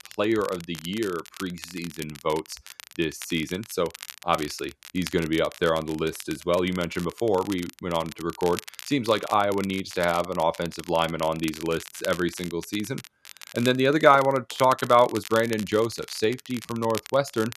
Player of the Year preseason votes this season. So, obviously, he's going to be up there on the list as well. You mentioned before, we went on to record. Seems like Iowa needs to have an offensive lineman on these lists every single season. And then the other guy I wanted to talk about was Brandon Joseph, safety from Northwestern.